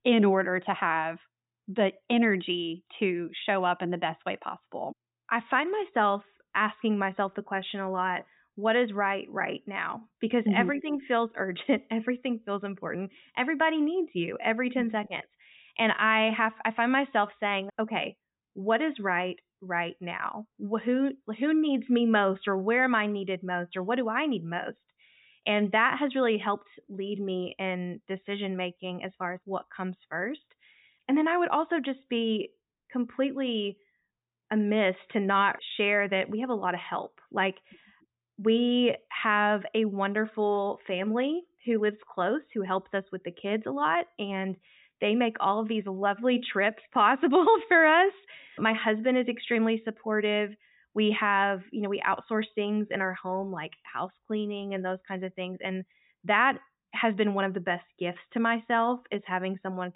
in order to have the energy to show up in the best way possible. I find myself asking myself the question a lot what is right right now? Because mm-hmm. everything feels urgent, everything feels important, everybody needs you every 10 mm-hmm. seconds, and I have I find myself saying, okay, what is right right now who who needs me most or where am i needed most or what do i need most and that has really helped lead me in decision making as far as what comes first and then i would also just be completely amiss to not share that we have a lot of help like we have a wonderful family who lives close who helps us with the kids a lot and they make all of these lovely trips possible for us. My husband is extremely supportive. We have, you know, we outsource things in our home, like house cleaning and those kinds of things. And that has been one of the best gifts to myself is having someone